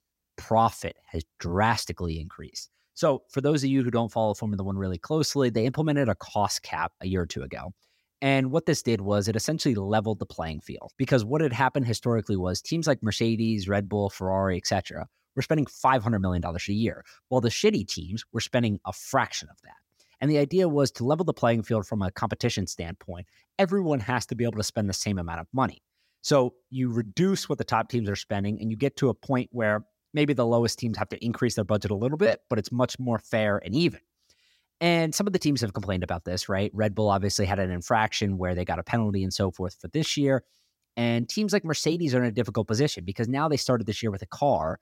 profit has drastically increased so for those of you who don't follow formula 1 really closely they implemented a cost cap a year or two ago and what this did was it essentially leveled the playing field because what had happened historically was teams like mercedes red bull ferrari etc were spending $500 million a year while the shitty teams were spending a fraction of that and the idea was to level the playing field from a competition standpoint. Everyone has to be able to spend the same amount of money. So you reduce what the top teams are spending, and you get to a point where maybe the lowest teams have to increase their budget a little bit, but it's much more fair and even. And some of the teams have complained about this, right? Red Bull obviously had an infraction where they got a penalty and so forth for this year. And teams like Mercedes are in a difficult position because now they started this year with a car